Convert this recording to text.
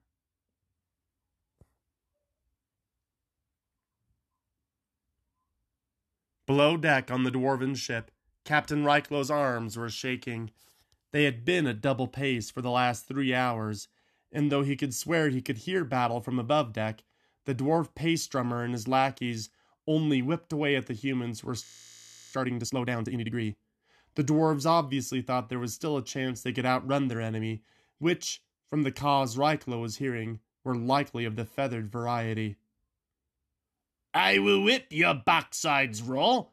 Below deck on the dwarven ship captain Reichlow's arms were shaking they had been at double pace for the last 3 hours and though he could swear he could hear battle from above deck the dwarf pace drummer and his lackeys only whipped away at the humans were starting to slow down to any degree the dwarves obviously thought there was still a chance they could outrun their enemy which from the cause Reichlow was hearing were likely of the feathered variety i will whip your backsides raw